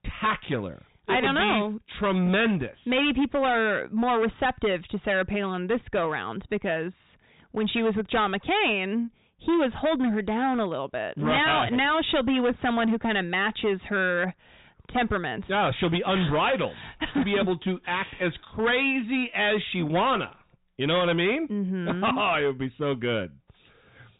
it i don't would know be tremendous maybe people are more receptive to sarah palin this go-round because when she was with john mccain he was holding her down a little bit right. now, now she'll be with someone who kind of matches her temperaments. yeah she'll be unbridled to be able to act as crazy as she wanna you know what i mean mm-hmm. oh, it would be so good